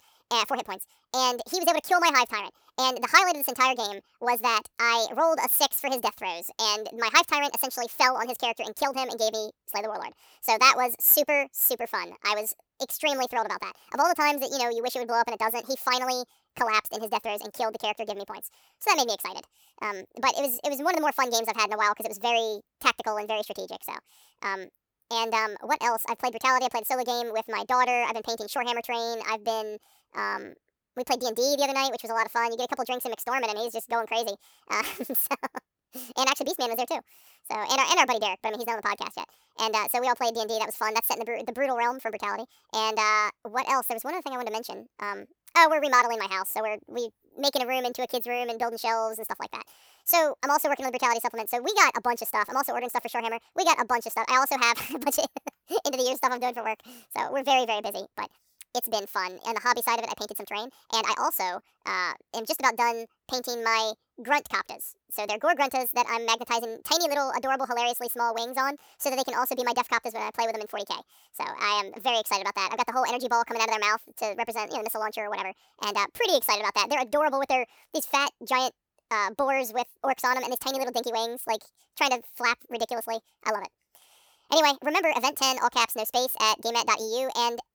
Uh, four hit points. And he was able to kill my Hive Tyrant. And the highlight of this entire game was that I rolled a six for his death throws. And my Hive Tyrant essentially fell on his character and killed him and gave me Slay the Warlord. So that was super, super fun. I was... Extremely thrilled about that. Of all the times that you know you wish it would blow up and it doesn't, he finally collapsed in his death throes and killed the character. Give me points. So that made me excited. um But it was it was one of the more fun games I've had in a while because it was very tactical and very strategic. So, um and um what else? I've played Brutality. I played a solo game with my daughter. I've been painting Shorehammer Train. I've been um, we played D&D the other night which was a lot of fun you get a couple of drinks in McStormin, and he's just going crazy uh, so and actually beastman was there too so and our and our buddy Derek but i mean he's not on the podcast yet and uh so we all played D&D that was fun that's set in the br- the brutal realm for brutality and uh what else there was one other thing i wanted to mention um oh we're remodeling my house so we're we making a room into a kid's room and building shelves and stuff like that so i'm also working on the brutality supplement so we got a bunch of stuff i'm also ordering stuff for shorehammer we got a bunch of stuff i also have a bunch of end of the year stuff i'm doing for work so we're very very busy but it's been fun and the hobby side of it i painted some terrain and i also uh, am just about done painting my grunt coptas so they're gore gruntas that I'm magnetizing tiny little adorable hilariously small wings on so that they can also be my def Coptas when I play with them in 40k. So I am very excited about that. I've got the whole energy ball coming out of their mouth to represent you know the missile launcher or whatever. and uh, pretty excited about that. They're adorable with their these fat giant uh boars with orcs on them and these tiny little dinky wings, like trying to flap ridiculously. I love it. Anyway, remember event ten, all caps, no space at gamat.eu, and